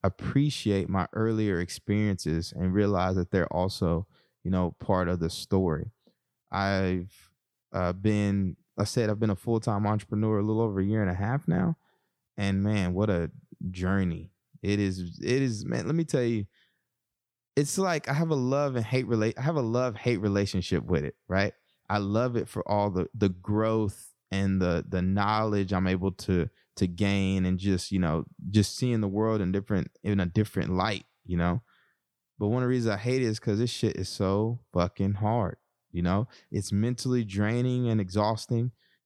appreciate my earlier experiences and realize that they're also you know part of the story I've uh, been I said I've been a full-time entrepreneur a little over a year and a half now and man what a journey it is it is man let me tell you it's like I have a love and hate relate I have a love hate relationship with it, right? I love it for all the the growth and the the knowledge I'm able to to gain and just you know just seeing the world in different in a different light, you know. But one of the reasons I hate it is because this shit is so fucking hard. You know? It's mentally draining and exhausting.